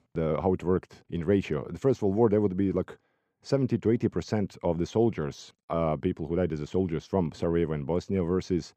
the how it worked in ratio. The First World War, there would be, like, Seventy to eighty percent of the soldiers, uh, people who died as soldiers, from Sarajevo and Bosnia, versus,